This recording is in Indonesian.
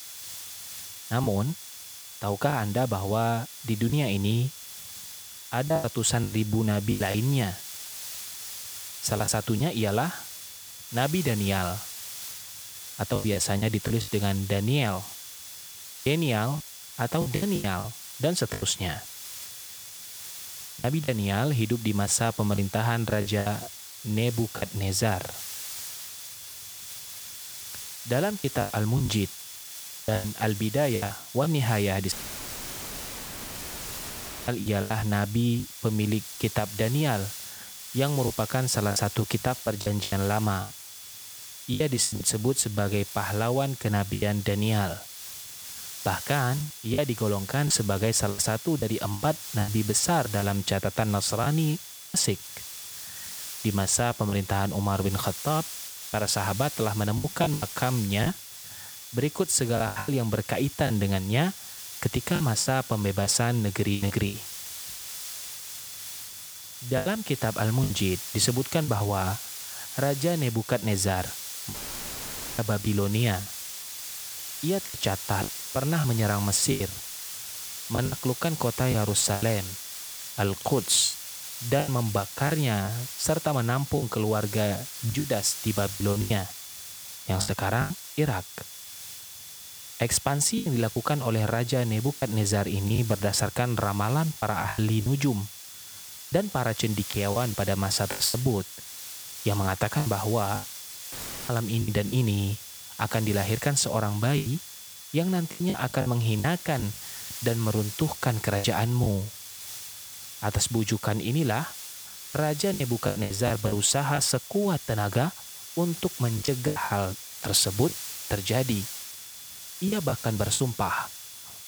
Namun, tahukah Anda bahwa di dunia ini Ada ratusan ribu Nabi lainnya Salah satunya ialah Nabi Daniel atau biasanya ditulis dengan Daniel, Daniel atau Daniel, dan seterusnya. Nabi Daniel hidup di masa pemerintahan Raja Nebukadnezar. Dalam kitab Al-Munjid dan Al-Bidayah wa Nihayah disebutkan Daniel ialah Nabi pemilik kitab Daniel yang merupakan salah satu kitab perjanjian lama ia disebut-sebut sebagai pahlawan kenabian Daniel. Bahkan, ia digolongkan sebagai salah satu dari empat nabi besar dalam catatan Nasrani (Wasik). Di masa pemerintahan Umar bin Khattab, para sahabat telah menemukan makamnya, berikut segala hal yang berkaitan dengannya ketika masa pembebasan negeri-negeri. Dalam kitab Al-Munjid disebutkan bahwa raja Nebukadnezar merupakan Babilonia. Ia tercatat pernah menyerang Mesir, menaklukkan kota Yerusalem, Al-Quds, dan membakarnya serta menampung keluarga Judas di Babilonia, yang sekarang Irak. Ekspansi yang dilakukan oleh raja Nebukadnezar ini berdasarkan ramalan para ahli nujum dan para cendekiawan pada masa tersebut yang mengatakan bahwa malam ini dan ini akan dilahirkan seorang bayi yang nantinya akan menghinakan dan meruntuhkan kerajaanmu. Atas bujukan inilah Raja Nebukadnezar berusaha sekuat tenaga untuk mencegah hal tersebut terjadi. Ia bahkan bersumpah